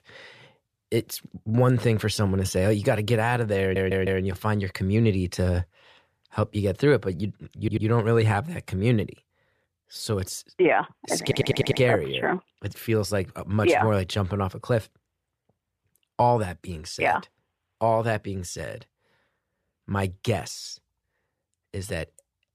It's one thing for someone to say, "Oh, you got to get out of there and you'll find your community to help you get through it," but you you don't really have that community, so it's yeah I scarier. It feels like much yeah. more like jumping off a cliff. All that being said, yeah. all that being said, my guess is that